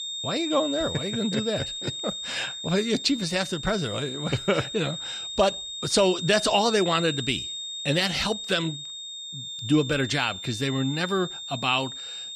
why are you going there why are you going to do that well you're chief of staff of the president you know but so that's all they wanted to be and that helped them do a better job because they were never about